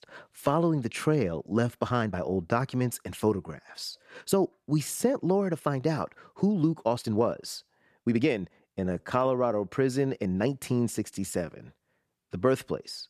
following the trail left behind by old documents and photographs. So we sent Laura to find out who Luke Austin was. We begin in a Colorado prison in 1967, the birthplace